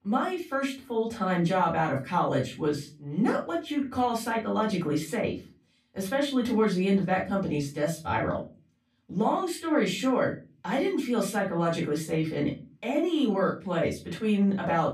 my first full-time job out of college was not what you'd call psychologically safe especially towards the end of that company's death spiral long story short i didn't feel psychologically safe in any workplace between about